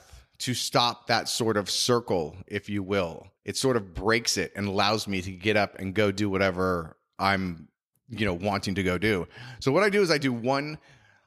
to stop that sort of circle, if you will. It sort of breaks it and allows me to get up and go do whatever I'm, you know, wanting to go do. So what I do is I do one.